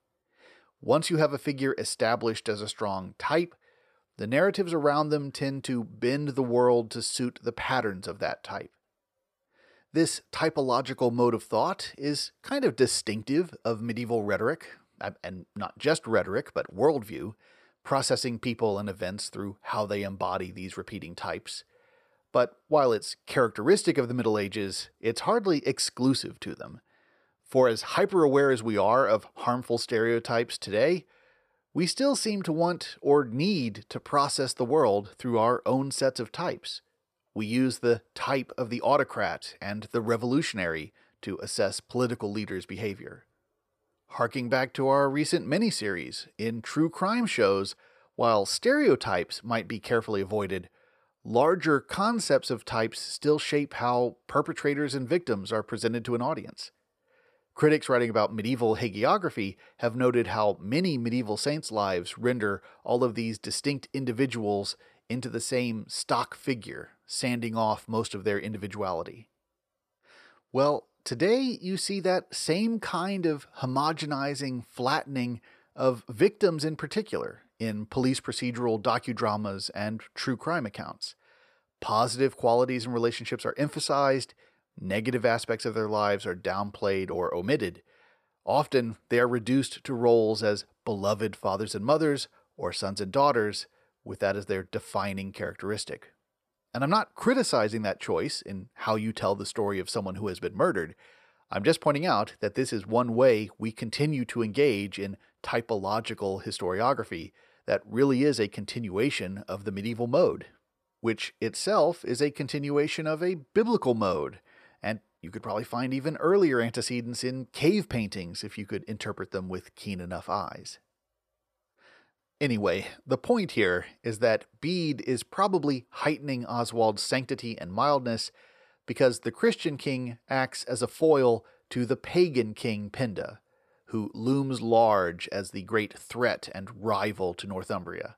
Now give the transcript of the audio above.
Once you have a figure established as a strong type, the narratives around them tend to bend the world to suit the patterns of that type. This typological mode of thought is kind of distinctive of medieval rhetoric, and not just rhetoric, but worldview, processing people and events through how they embody these repeating types. But while it's characteristic of the Middle Ages, it's hardly exclusive to them. For as hyper aware as we are of harmful stereotypes today, we still seem to want or need to process the world through our own sets of types. We use the type of the autocrat and the revolutionary to assess political leaders' behavior. Harking back to our recent miniseries, in true crime shows, while stereotypes might be carefully avoided, larger concepts of types still shape how perpetrators and victims are presented to an audience. Critics writing about medieval hagiography have noted how many medieval saints' lives render all of these distinct individuals into the same stock figure, sanding off most of their individuality. Well, today you see that same kind of homogenizing, flattening of victims in particular in police procedural docudramas and true crime accounts. Positive qualities and relationships are emphasized. Negative aspects of their lives are downplayed or omitted. Often, they are reduced to roles as beloved fathers and mothers or sons and daughters, with that as their defining characteristic. And I'm not criticizing that choice in how you tell the story of someone who has been murdered. I'm just pointing out that this is one way we continue to engage in typological historiography that really is a continuation of the medieval mode, which itself is a continuation of a biblical mode. And you could probably find even earlier antecedents in cave paintings if you could interpret them with keen enough eyes. Anyway, the point here is that Bede is probably heightening Oswald's sanctity and mildness because the Christian king acts as a foil to the pagan king Penda, who looms large as the great threat and rival to Northumbria.